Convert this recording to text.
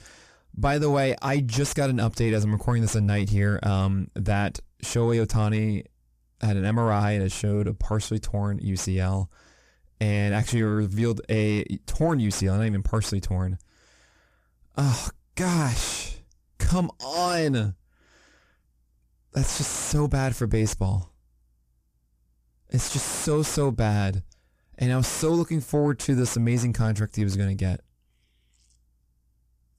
By the way, I just got an update as I'm recording this a night here. Um, that Shoei Otani had an MRI and it showed a partially torn UCL and actually revealed a torn UCL, not even partially torn. Oh gosh, come on. That's just so bad for baseball. It's just so, so bad. And I was so looking forward to this amazing contract he was going to get.